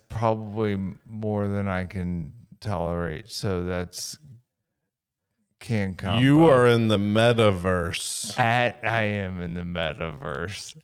probably more than I can tolerate. So that's can Convo, you are in the metaverse. At I am in the metaverse.